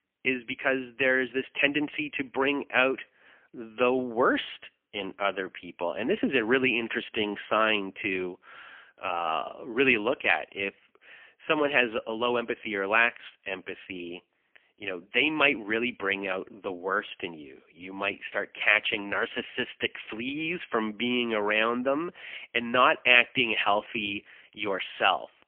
is because there is this tendency to bring out the worst in other people. And this is a really interesting sign to uh, really look at. If someone has a low empathy or lacks empathy, you know, they might really bring out the worst in you. You might start catching narcissistic fleas from being around them and not acting healthy yourself.